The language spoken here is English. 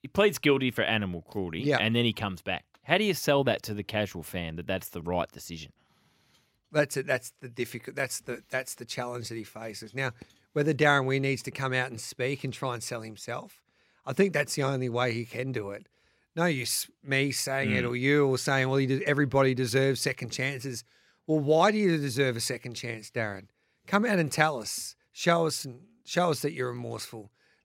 he pleads guilty for animal cruelty yep. and then he comes back? How do you sell that to the casual fan that that's the right decision? That's it. That's the difficult. That's the, that's the challenge that he faces. Now, whether Darren We needs to come out and speak and try and sell himself, I think that's the only way he can do it. No use me saying mm. it or you or saying, well, you did, everybody deserves second chances. Well, why do you deserve a second chance, Darren? Come out and tell us. Show us, some, show us that you're remorseful.